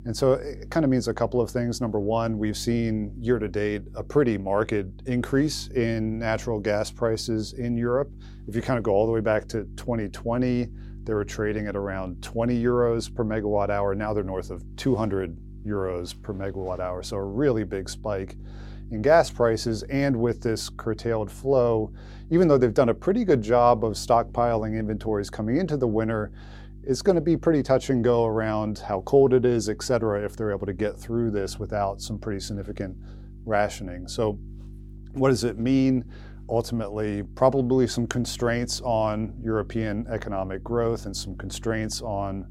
And so it kind of means a couple of things. Number one, we've seen year to date a pretty marked increase in natural gas prices in Europe. If you kind of go all the way back to 2020, they were trading at around 20 euros per megawatt hour. Now they're north of 200 euros per megawatt hour. So a really big spike in gas prices. And with this curtailed flow, even though they've done a pretty good job of stockpiling inventories coming into the winter. It's going to be pretty touch and go around how cold it is, et cetera, if they're able to get through this without some pretty significant rationing. So, what does it mean? Ultimately, probably some constraints on European economic growth and some constraints on